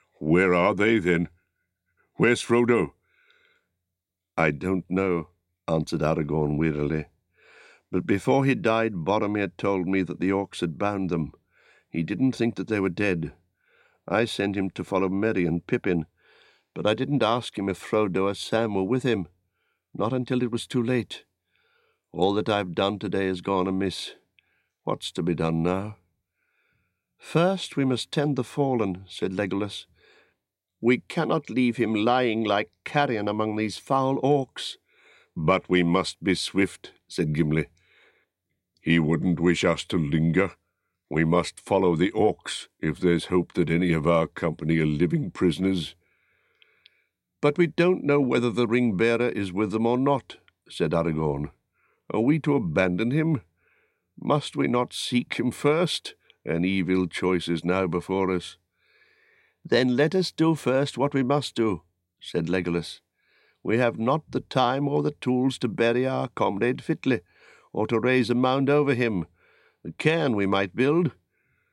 are they, then? Where's Frodo?' "'I don't know,' answered Aragorn wearily. "'But before he died Boromir told me that the orcs had bound them. He didn't think that they were dead. I sent him to follow Merry and Pippin, but I didn't ask him if Frodo or Sam were with him.' not until it was too late. All that I've done to-day has gone amiss. What's to be done now? First we must tend the fallen, said Legolas. We cannot leave him lying like carrion among these foul orcs. But we must be swift, said Gimli. He wouldn't wish us to linger. We must follow the orcs, if there's hope that any of our company are living prisoners— "But we don't know whether the ring bearer is with them or not," said Aragorn. "Are we to abandon him? Must we not seek him first? An evil choice is now before us." "Then let us do first what we must do," said Legolas. "We have not the time or the tools to bury our comrade fitly, or to raise a mound over him. A cairn we might build."